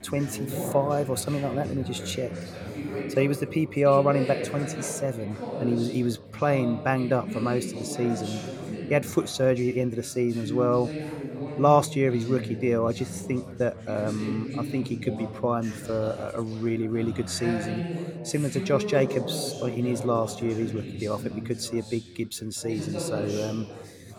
25 or something like that. Let me just check. So he was the PPR running back twenty seven, and he was he was playing banged up for most of the season. He had foot surgery at the end of the season as well. Last year of his rookie deal, I just think that um, I think he could be primed for a really really good season, similar to Josh Jacobs in his last year of his rookie deal. I think we could see a big Gibson season. So um,